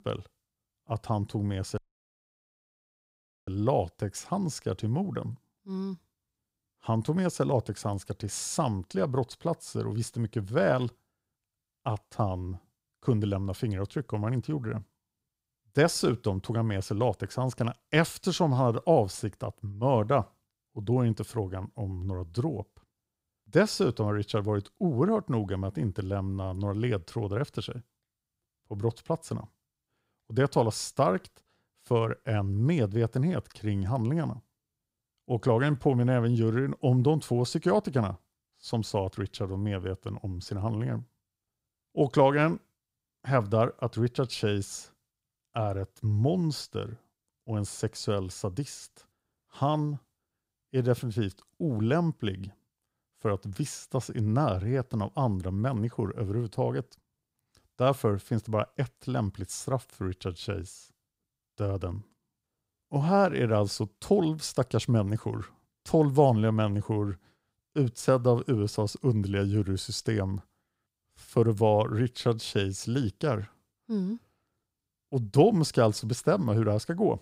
att han tog med sig latexhandskar till morden. Mm. Han tog med sig latexhandskar till samtliga brottsplatser och visste mycket väl att han kunde lämna fingeravtryck om han inte gjorde det. Dessutom tog han med sig latexhandskarna eftersom han hade avsikt att mörda och då är inte frågan om några dråp. Dessutom har Richard varit oerhört noga med att inte lämna några ledtrådar efter sig på brottsplatserna. Och det talar starkt för en medvetenhet kring handlingarna. Åklagaren påminner även juryn om de två psykiatrikerna som sa att Richard var medveten om sina handlingar. Åklagaren hävdar att Richard Chase är ett monster och en sexuell sadist. Han är definitivt olämplig för att vistas i närheten av andra människor överhuvudtaget. Därför finns det bara ett lämpligt straff för Richard Chase, döden. Och här är det alltså tolv stackars människor, tolv vanliga människor utsedda av USAs underliga jurysystem för att vara Richard Chase likar. Mm. Och de ska alltså bestämma hur det här ska gå.